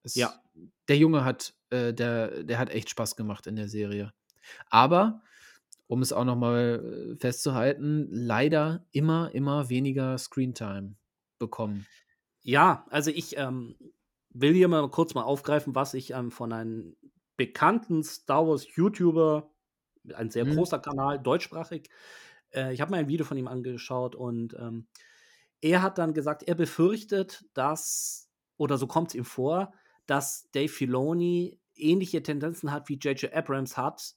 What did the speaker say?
Ja. Ist, der Junge hat äh, der der hat echt Spaß gemacht in der Serie. Aber um es auch noch mal festzuhalten, leider immer immer weniger Screen Time bekommen. Ja, also ich ähm, will hier mal kurz mal aufgreifen, was ich ähm, von einem bekannten Star Wars YouTuber, ein sehr mhm. großer Kanal deutschsprachig. Äh, ich habe mal ein Video von ihm angeschaut und ähm, er hat dann gesagt, er befürchtet, dass, oder so kommt es ihm vor, dass Dave Filoni ähnliche Tendenzen hat, wie J.J. Abrams hat,